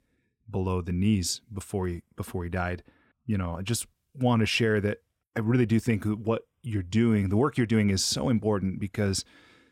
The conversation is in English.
below the knees before he before he died you know i just want to share that i really do think what you're doing the work you're doing is so important because